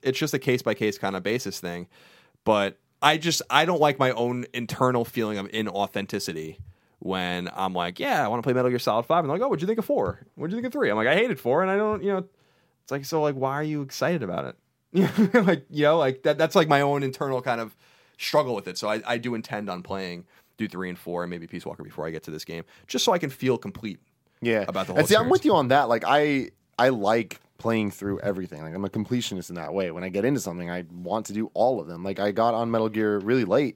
it's just a case by case kind of basis thing. But I just I don't like my own internal feeling of inauthenticity when I'm like, yeah, I want to play Metal Gear Solid Five, and they're like, oh, what'd you think of Four? What'd you think of Three? I'm like, I hated Four, and I don't, you know. It's like so. Like, why are you excited about it? Yeah, like, you know, like that, that's like my own internal kind of struggle with it. So I, I do intend on playing do three and four and maybe Peace Walker before I get to this game, just so I can feel complete. Yeah. About the whole. And see, experience. I'm with you on that. Like, I I like playing through everything. Like, I'm a completionist in that way. When I get into something, I want to do all of them. Like, I got on Metal Gear really